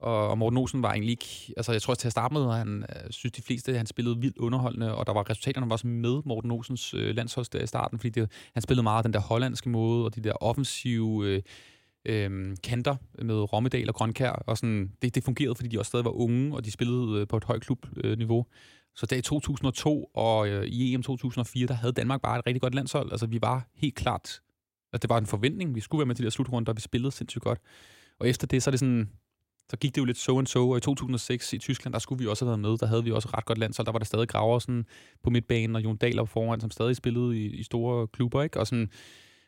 Og Morten Olsen var egentlig. Ikke, altså jeg tror også til at starte med, han syntes de fleste, at han spillede vildt underholdende. Og der var resultaterne også med Morten Nossens landshold i starten, fordi det, han spillede meget den der hollandske måde og de der offensive øh, øh, kanter med Romedal og Grønkær. Og sådan, det, det fungerede, fordi de også stadig var unge, og de spillede øh, på et højt klubniveau. Så der i 2002 og øh, i EM 2004, der havde Danmark bare et rigtig godt landshold. Altså vi var helt klart, altså, det var en forventning. Vi skulle være med til de der og vi spillede sindssygt godt. Og efter det, så er det sådan så gik det jo lidt so and so, og i 2006 i Tyskland, der skulle vi også have været med, der havde vi også ret godt landshold, der var der stadig Graversen på midtbanen, og Jon Dahl op foran, som stadig spillede i, i store klubber, ikke? Og, sådan,